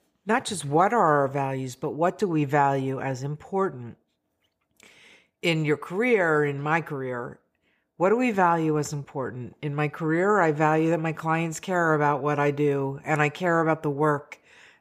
not just what are our values, but what do we value as important in your career? In my career, what do we value as important in my career? I value that my clients care about what I do and I care about the work